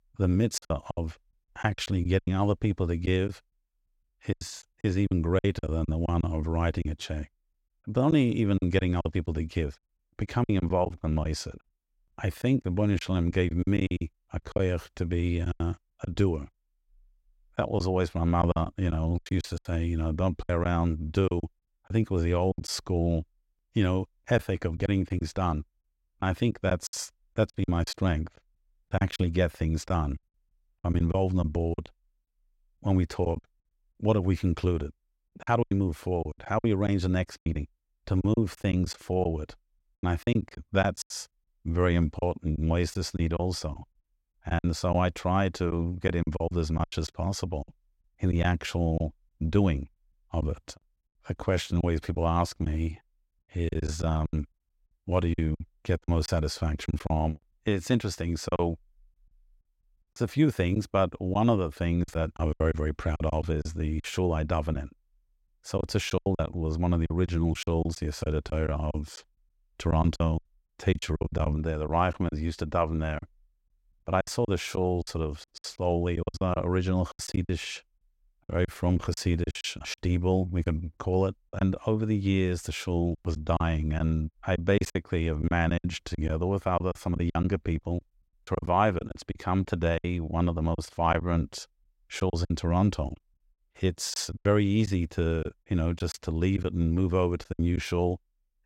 the mitzvah of actually getting other people to give is is even greater than the one of writing a check. But only even getting other people to give. Becoming involved in Moud, I think the Shalom gave me a koyach to be uh, a doer. That was always my mother, you know, she used to say, you know, don't play around, do. I think it was the old school you know ethic of getting things done. And I think that's that's been my strength to actually get things done. If I'm involved in the board when we talk, what have we concluded? How do we move forward? How do we arrange the next meeting? To move things forward? And I think that's very important. Ways this need also, and so I try to get involved as much as possible in the actual doing of it. A question always people ask me is, um, "What do you get the most satisfaction from?" It's interesting. So it's a few things, but one of the things that I'm very very proud of is the shawl I dove in it. So it's a shul that was one of the original shuls, the seder of. Toronto teacher of there the Reichmans used to dwell there but i saw the shawl sort of slowly it was an original Hasidish, right from Hasidish shtetl we can call it and over the years the shawl was dying and i basically have managed together with other, some of the younger people to revive it and it's become today one of the most vibrant shawls in Toronto it's very easy to you know just to leave it and move over to the new shawl